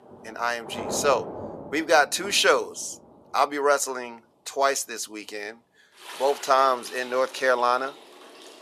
and i m g so we've got two shows. I'll be wrestling twice this weekend, both times in North Carolina.